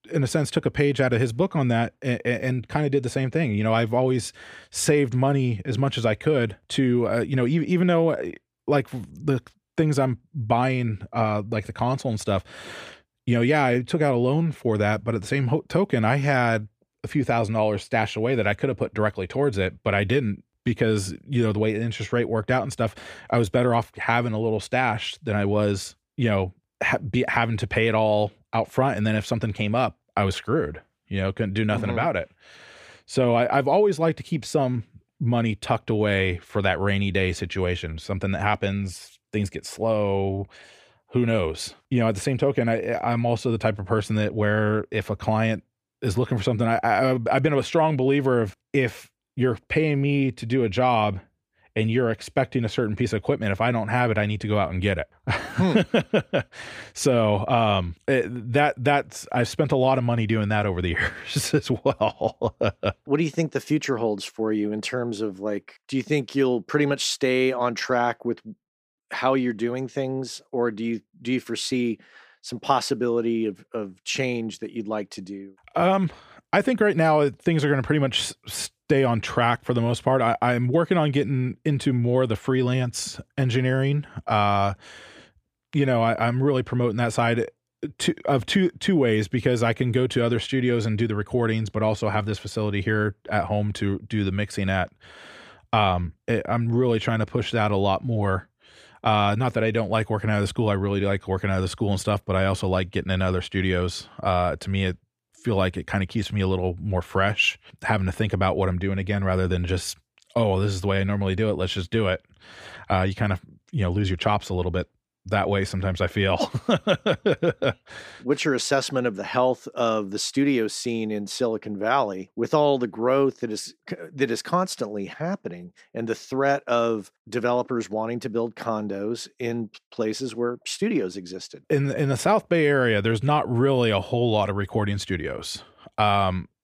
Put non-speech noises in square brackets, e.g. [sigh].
in a sense, took a page out of his book on that and, and kind of did the same thing. You know, I've always saved money as much as I could to, uh, you know, even, even though like the, Things I'm buying, uh, like the console and stuff, you know, yeah, I took out a loan for that. But at the same ho- token, I had a few thousand dollars stashed away that I could have put directly towards it, but I didn't because, you know, the way the interest rate worked out and stuff, I was better off having a little stash than I was, you know, ha- be, having to pay it all out front. And then if something came up, I was screwed, you know, couldn't do nothing mm-hmm. about it. So I, I've always liked to keep some money tucked away for that rainy day situation, something that happens things get slow who knows you know at the same token i i'm also the type of person that where if a client is looking for something I, I i've been a strong believer of if you're paying me to do a job and you're expecting a certain piece of equipment if i don't have it i need to go out and get it hmm. [laughs] so um it, that that's i've spent a lot of money doing that over the years as well [laughs] what do you think the future holds for you in terms of like do you think you'll pretty much stay on track with how you're doing things, or do you do you foresee some possibility of of change that you'd like to do? Um, I think right now things are going to pretty much stay on track for the most part. I, I'm working on getting into more of the freelance engineering. Uh, you know, I, I'm really promoting that side to, of two two ways because I can go to other studios and do the recordings, but also have this facility here at home to do the mixing at. Um, it, I'm really trying to push that a lot more. Uh, not that I don't like working out of the school. I really like working out of the school and stuff, but I also like getting in other studios. Uh, to me, it feel like it kind of keeps me a little more fresh having to think about what I'm doing again, rather than just, oh, this is the way I normally do it. Let's just do it. Uh, you kind of, you know, lose your chops a little bit. That way, sometimes I feel. [laughs] What's your assessment of the health of the studio scene in Silicon Valley, with all the growth that is that is constantly happening, and the threat of developers wanting to build condos in places where studios existed? in In the South Bay area, there's not really a whole lot of recording studios. Um,